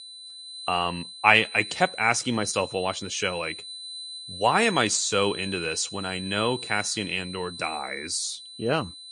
um i i kept asking myself while watching the show like why am i so into this when i know cassian andor dies yeah